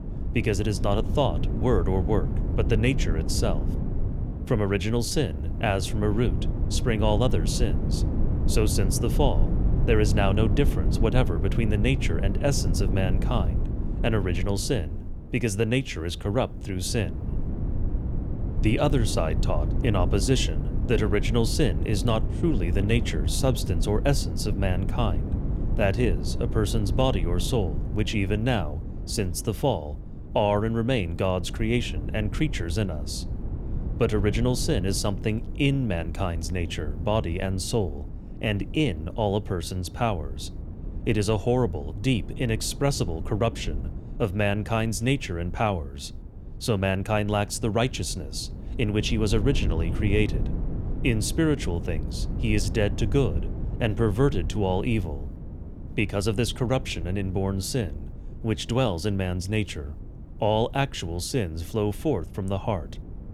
because it is not a thought, word, or work, but the nature itself. From original sin, as from a root, spring all other sins. So since the Fall, there is now no difference whatever between the nature and essence of mankind. And original sin, because the nature is corrupt through sin. The other side taught, in opposition, that original sin is not truly the nature, substance, or essence of mankind, that is, a person's body or soul, which even now, since the Fall, are and remain God's creation and creatures in us. But original sin is something in mankind's nature, body, and soul, and in all a person's powers. It is a horrible, deep, inexpressible corruption of mankind's nature and powers. So mankind lacks the righteousness in which he was originally created. In spiritual things he is dead to good and perverted to all evil. Because of this corruption and inborn sin, which dwells in man's nature, all actual sins flow forth from the heart.